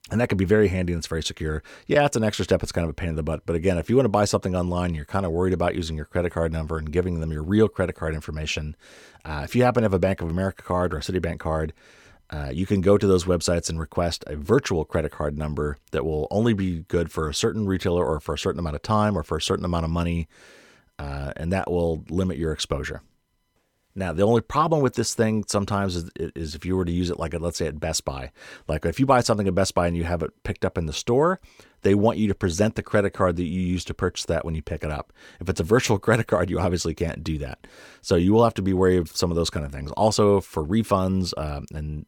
and that can be very handy and it's very secure. Yeah, it's an extra step; it's kind of a pain in the butt. But again, if you want to buy something online, you're kind of worried about using your credit card number and giving them your real credit card information. Uh, if you happen to have a Bank of America card or a Citibank card, uh, you can go to those websites and request a virtual credit card number that will only be good for a certain retailer or for a certain amount of time or for a certain amount of money. Uh, and that will limit your exposure. Now, the only problem with this thing sometimes is, is if you were to use it, like a, let's say at Best Buy. Like if you buy something at Best Buy and you have it picked up in the store, they want you to present the credit card that you use to purchase that when you pick it up. If it's a virtual credit card, you obviously can't do that. So you will have to be wary of some of those kind of things. Also for refunds um, and